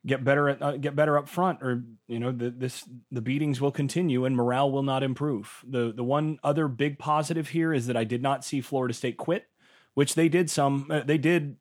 get better at uh, get better up front or you know the this the beatings will continue and morale will not improve the the one other big positive here is that i did not see florida state quit which they did some uh, they did